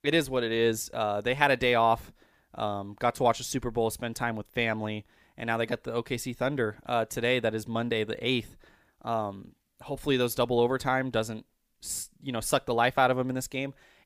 It is what it is. Uh, they had a day off, um, got to watch the Super Bowl, spend time with family, and now they got the OKC Thunder uh, today. That is Monday the eighth. Um, hopefully, those double overtime doesn't you know suck the life out of them in this game.